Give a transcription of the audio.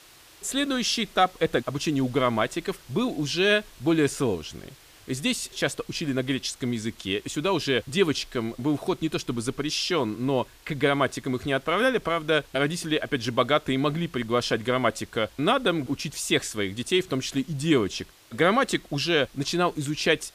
Следующий этап ⁇ это обучение у грамматиков, был уже более сложный. Здесь часто учили на греческом языке. Сюда уже девочкам был вход не то чтобы запрещен, но к грамматикам их не отправляли. Правда, родители, опять же, богатые, могли приглашать грамматика на дом, учить всех своих детей, в том числе и девочек. Грамматик уже начинал